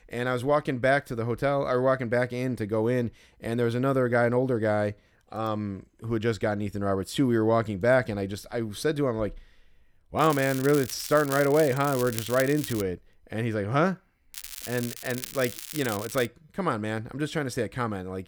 And I was walking back to the hotel. I was walking back in to go in, and there was another guy, an older guy. Um, who had just gotten Ethan Roberts too. We were walking back and I just I said to him like, Wow man, really it's starting right away, huh? We're just right into it. And he's like, Huh? And and like, you know, it's like, come on, man. I'm just trying to say a comment,